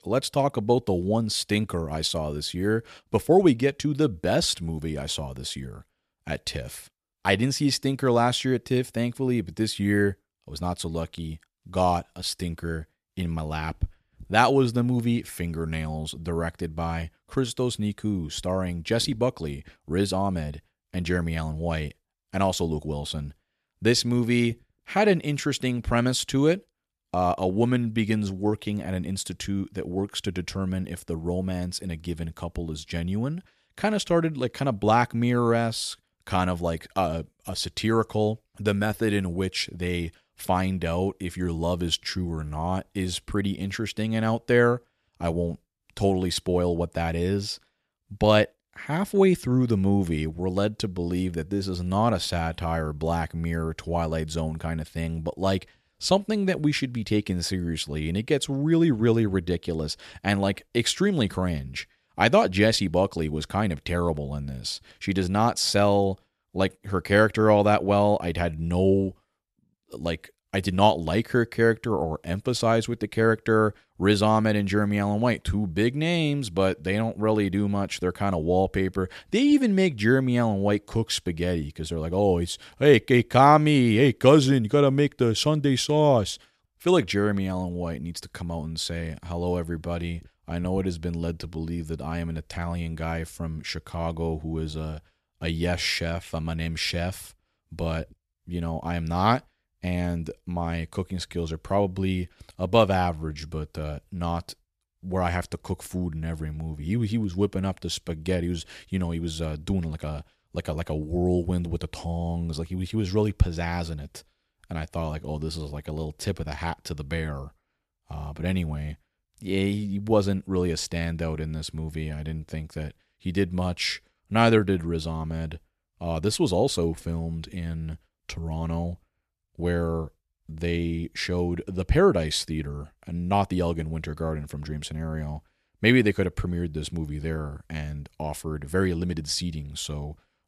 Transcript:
Let's talk about the one stinker I saw this year before we get to the best movie I saw this year at TIFF. I didn't see a stinker last year at TIFF, thankfully, but this year I was not so lucky. Got a stinker in my lap. That was the movie Fingernails, directed by Christos Niku, starring Jesse Buckley, Riz Ahmed, and Jeremy Allen White, and also Luke Wilson. This movie had an interesting premise to it. Uh, a woman begins working at an institute that works to determine if the romance in a given couple is genuine. Kind of started like kind of Black Mirror esque, kind of like a, a satirical. The method in which they find out if your love is true or not is pretty interesting and out there. I won't totally spoil what that is. But halfway through the movie, we're led to believe that this is not a satire, Black Mirror, Twilight Zone kind of thing, but like something that we should be taking seriously and it gets really really ridiculous and like extremely cringe i thought jessie buckley was kind of terrible in this she does not sell like her character all that well i'd had no like I did not like her character or emphasize with the character Riz Ahmed and Jeremy Allen White. Two big names, but they don't really do much. They're kind of wallpaper. They even make Jeremy Allen White cook spaghetti because they're like, oh, it's hey Kami. Hey cousin, you gotta make the Sunday sauce. I feel like Jeremy Allen White needs to come out and say, hello everybody. I know it has been led to believe that I am an Italian guy from Chicago who is a, a yes chef, I'm a name chef, but you know, I am not. And my cooking skills are probably above average, but uh, not where I have to cook food in every movie. He he was whipping up the spaghetti. He was you know he was uh, doing like a like a like a whirlwind with the tongs. Like he was he was really pizzazzing it. And I thought like oh this is like a little tip of the hat to the bear. Uh, but anyway, yeah he wasn't really a standout in this movie. I didn't think that he did much. Neither did Riz Ahmed. Uh, this was also filmed in Toronto. Where they showed the Paradise Theater and not the Elgin Winter Garden from Dream Scenario, maybe they could have premiered this movie there and offered very limited seating, so